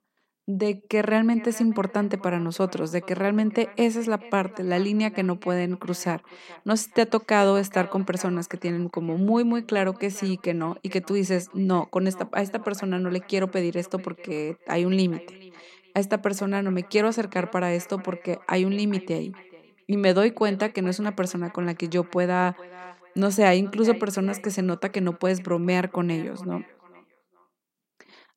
de que realmente es importante para nosotros, de que realmente esa es la parte, la línea que no pueden cruzar. No sé si te ha tocado estar con personas que tienen como muy, muy claro que sí y que no, y que tú dices, no, con esta, a esta persona no le quiero pedir esto porque hay un límite. A esta persona no me quiero acercar para esto porque hay un límite ahí. Y me doy cuenta que no es una persona con la que yo pueda, no sé, hay incluso personas que se nota que no puedes bromear con ellos, ¿no?